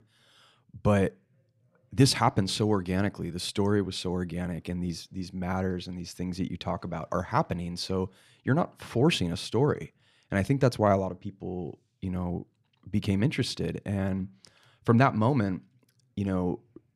but this happened so organically. The story was so organic and these these matters and these things that you talk about are happening. So you're not forcing a story. And I think that's why a lot of people, you know, became interested. And from that moment, you know,